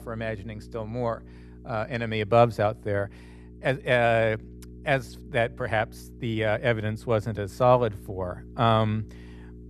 imagining still more uh, enemy aboves out there as, uh, as that perhaps the uh, evidence wasn 't as solid for um,